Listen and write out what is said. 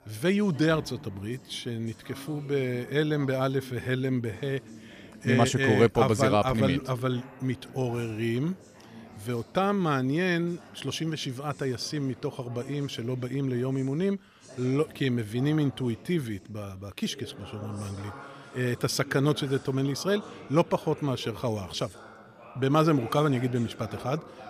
ויהודי ארצות הברית שנתקפו בעלם באלף והלם בה, ממה שקורה פה אבל, בזירה הפנימית. אבל, אבל מתעוררים, ואותם מעניין 37 טייסים מתוך 40 שלא באים ליום אימונים, לא, כי הם מבינים אינטואיטיבית, בקישקעס, כמו שאומרים באנגלית, את הסכנות שזה טומן לישראל, לא פחות מאשר חוואה. עכשיו, במה זה מורכב? אני אגיד במשפט אחד.